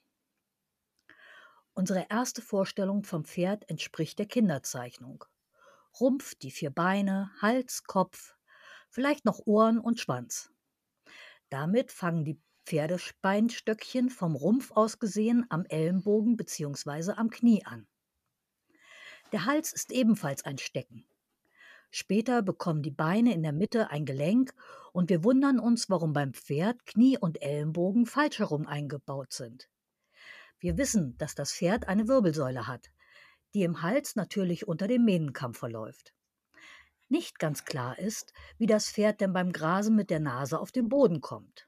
Unsere erste Vorstellung vom Pferd entspricht der Kinderzeichnung. Rumpf, die vier Beine, Hals, Kopf, vielleicht noch Ohren und Schwanz. Damit fangen die Pferdespeinstöckchen vom Rumpf aus gesehen am Ellenbogen bzw. am Knie an. Der Hals ist ebenfalls ein Stecken. Später bekommen die Beine in der Mitte ein Gelenk und wir wundern uns, warum beim Pferd Knie und Ellenbogen falsch herum eingebaut sind. Wir wissen, dass das Pferd eine Wirbelsäule hat, die im Hals natürlich unter dem Mähnenkamm verläuft. Nicht ganz klar ist, wie das Pferd denn beim Grasen mit der Nase auf den Boden kommt.